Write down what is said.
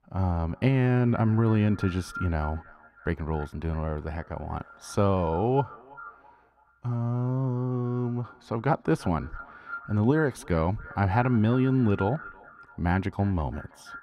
um, and i'm really into just you know breaking rules and doing whatever the heck i want so um, so i've got this one and the lyrics go i've had a million little magical moments